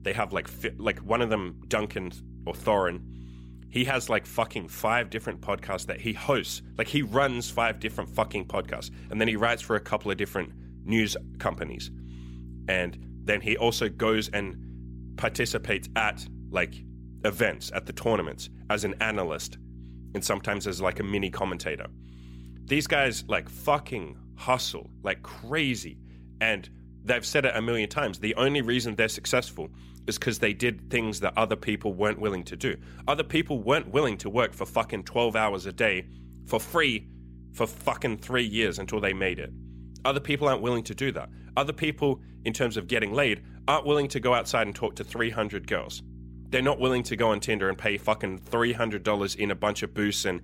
they have like fi- like one of them duncan or thorin he has like fucking five different podcasts that he hosts. Like, he runs five different fucking podcasts. And then he writes for a couple of different news companies. And then he also goes and participates at like events, at the tournaments as an analyst and sometimes as like a mini commentator. These guys like fucking hustle like crazy. And they've said it a million times. The only reason they're successful. Is because they did things that other people weren't willing to do. Other people weren't willing to work for fucking 12 hours a day for free for fucking three years until they made it. Other people aren't willing to do that. Other people, in terms of getting laid, aren't willing to go outside and talk to 300 girls. They're not willing to go on Tinder and pay fucking $300 in a bunch of booths and